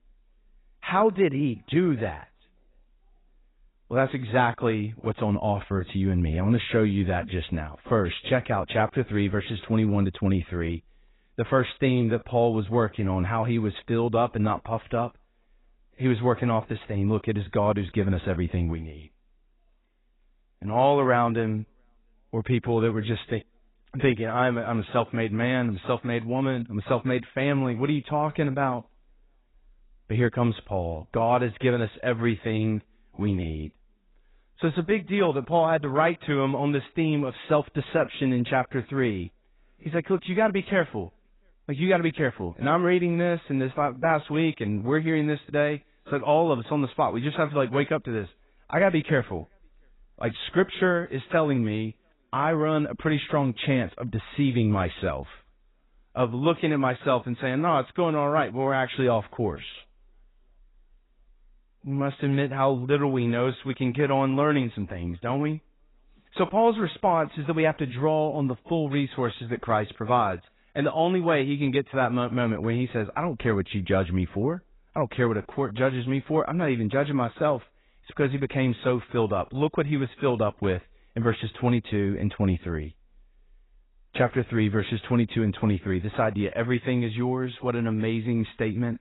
how did he do that well, that's exactly what's on offer to you and me. I want to show you that just now. First, check out chapter 3, verses 21 to 23. The first theme that Paul was working on, how he was filled up and not puffed up. He was working off this theme look, it is God who's given us everything we need. And all around him were people that were just think, thinking, I'm a, a self made man, I'm a self made woman, I'm a self made family. What are you talking about? But here comes Paul. God has given us everything we need. So it's a big deal that Paul had to write to him on this theme of self deception in chapter three. He's like, Look, you gotta be careful. Like, you gotta be careful. And I'm reading this in this last week and we're hearing this today. It's like all of us on the spot. We just have to like wake up to this. I gotta be careful. Like scripture is telling me I run a pretty strong chance of deceiving myself, of looking at myself and saying, No, it's going all right, but we're actually off course we must admit how little we know so we can get on learning some things don't we so paul's response is that we have to draw on the full resources that christ provides and the only way he can get to that mo- moment when he says i don't care what you judge me for i don't care what a court judges me for i'm not even judging myself it's because he became so filled up look what he was filled up with in verses 22 and 23 chapter 3 verses 22 and 23 this idea everything is yours what an amazing statement